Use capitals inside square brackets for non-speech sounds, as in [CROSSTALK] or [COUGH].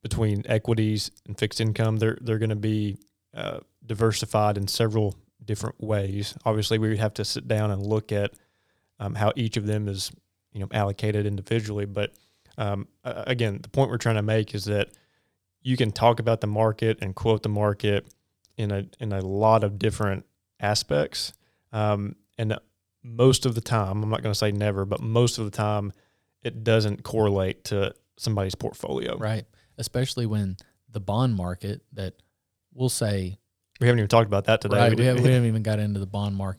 between equities and fixed income they're they're going to be uh, diversified in several different ways obviously we would have to sit down and look at um, how each of them is, you know, allocated individually. But um, again, the point we're trying to make is that you can talk about the market and quote the market in a in a lot of different aspects. Um, and most of the time, I'm not going to say never, but most of the time, it doesn't correlate to somebody's portfolio, right? Especially when the bond market that we'll say. We haven't even talked about that today. Right. We, didn't we, have, [LAUGHS] we haven't even got into the bond